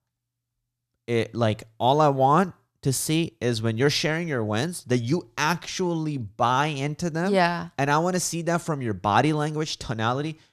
it like all i want to see is when you're sharing your wins that you actually buy into them yeah and i want to see that from your body language tonality